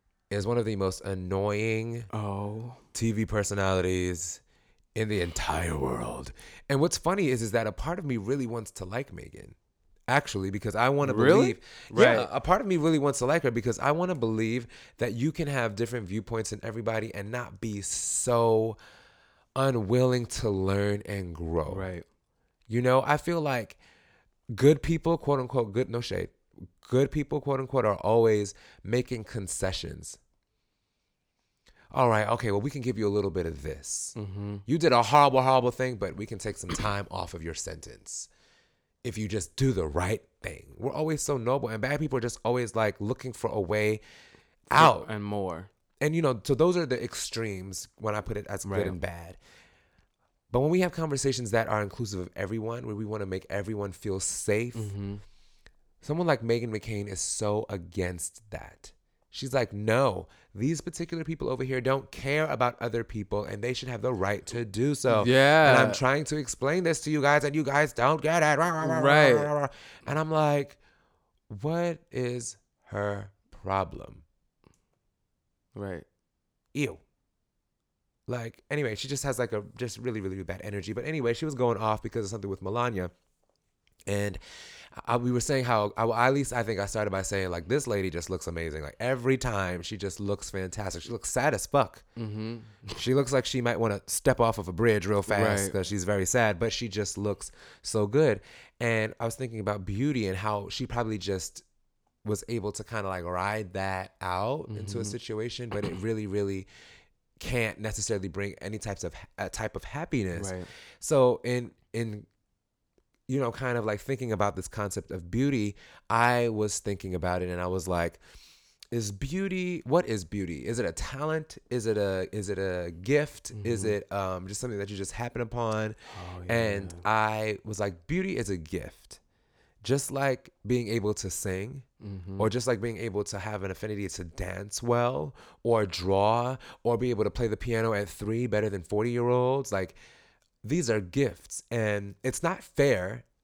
is one of the most annoying oh. TV personalities in the entire world. And what's funny is, is that a part of me really wants to like Megan. Actually, because I wanna believe really? right. yeah, a part of me really wants to like her because I want to believe that you can have different viewpoints in everybody and not be so Unwilling to learn and grow. Right. You know, I feel like good people, quote unquote, good, no shade, good people, quote unquote, are always making concessions. All right. Okay. Well, we can give you a little bit of this. Mm-hmm. You did a horrible, horrible thing, but we can take some time off of your sentence if you just do the right thing. We're always so noble, and bad people are just always like looking for a way out and more. And you know, so those are the extremes when I put it as right. good and bad. But when we have conversations that are inclusive of everyone, where we want to make everyone feel safe, mm-hmm. someone like Megan McCain is so against that. She's like, No, these particular people over here don't care about other people, and they should have the right to do so. Yeah. And I'm trying to explain this to you guys, and you guys don't get it. Right. And I'm like, what is her problem? Right, ew Like anyway, she just has like a just really really bad energy. But anyway, she was going off because of something with Melania, and I, I, we were saying how I at least I think I started by saying like this lady just looks amazing. Like every time she just looks fantastic. She looks sad as fuck. Mm-hmm. she looks like she might want to step off of a bridge real fast because right. she's very sad. But she just looks so good. And I was thinking about beauty and how she probably just. Was able to kind of like ride that out mm-hmm. into a situation, but it really, really can't necessarily bring any types of a type of happiness. Right. So in in you know kind of like thinking about this concept of beauty, I was thinking about it and I was like, "Is beauty what is beauty? Is it a talent? Is it a is it a gift? Mm-hmm. Is it um just something that you just happen upon?" Oh, yeah. And I was like, "Beauty is a gift." just like being able to sing mm-hmm. or just like being able to have an affinity to dance well or draw or be able to play the piano at three better than 40 year olds like these are gifts and it's not fair